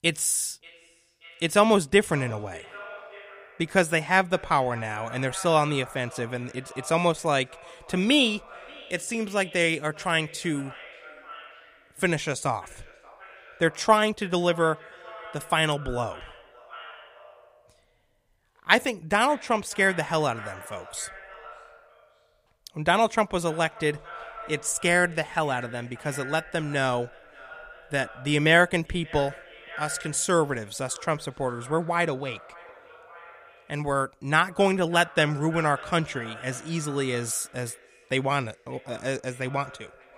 it's it's almost different in a way, because they have the power now and they're still on the offensive. And it's, it's almost like, to me, it seems like they are trying to finish us off. They're trying to deliver the final blow. I think Donald Trump scared the hell out of them, folks. When Donald Trump was elected, it scared the hell out of them because it let them know that the American people, us conservatives, us Trump supporters were're wide awake and we're not going to let them ruin our country as easily as, as they want as, as they want to.